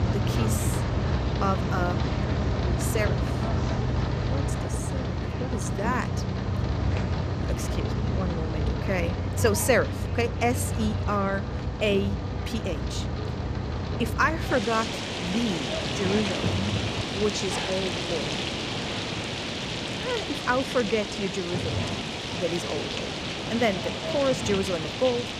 the kiss of a seraph what's the seraph what is that excuse me one moment okay so seraph okay s-e-r-a-p-h if i forgot thee jerusalem which is old gold eh, if i'll forget you jerusalem that is all gold and then the chorus jerusalem of gold